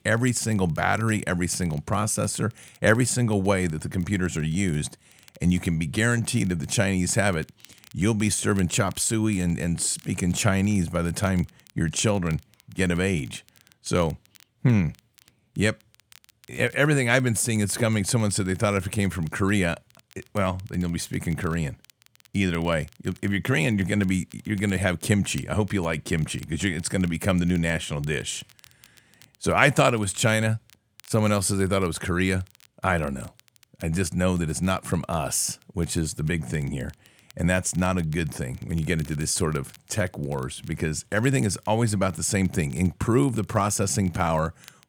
every single battery, every single processor, every single way that the computers are used. And you can be guaranteed that the Chinese have it you'll be serving chop suey and, and speaking chinese by the time your children get of age so hmm, yep everything i've been seeing is coming someone said they thought if it came from korea it, well then you'll be speaking korean either way if you're korean you're going to be you're going to have kimchi i hope you like kimchi because it's going to become the new national dish so i thought it was china someone else says they thought it was korea i don't know i just know that it's not from us which is the big thing here and that's not a good thing when you get into this sort of tech wars because everything is always about the same thing. Improve the processing power